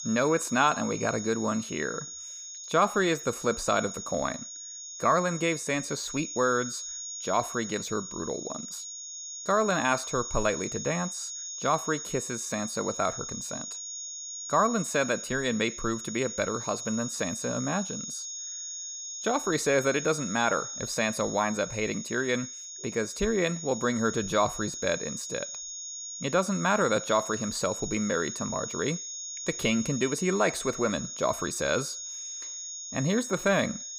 No, it's not, and we got a good one here. Joffrey is the flip side of the coin. Garland gave Sansa sweet words, Joffrey gives her brutal ones. Garland asked her politely to dance, Joffrey kisses Sansa without her consent. Garland said that Tyrion may prove to be a better husband than Sansa imagines. Joffrey says that it doesn't matter if Sansa winds up hating Tyrion, because Tyrion will bring her to Joffrey's bed instead. It doesn't matter that Joffrey himself will be married to Marjorie. The king can do as he likes with women, Joffrey says. And here's the thing: